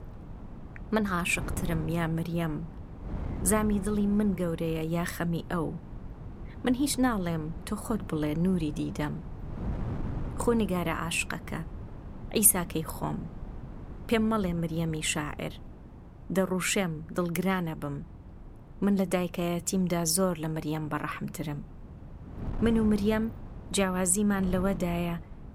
من عاشق ترم یا مریەم زاامی دڵی من گەورەیە یاخەمی ئەو من هیچ ناڵێم تۆ خۆت بڵێ نووری دیدەم. خۆ نگارە عشقەکە ئەی ساکەی خۆم پێم مەڵێ مریەمی شاعر دەڕوشم دڵگرانە بم. من لە دایکایە تیمدا زۆر لەمەریەم بەڕەحمتم. من و مریەم جاوازیمان لەوەدایە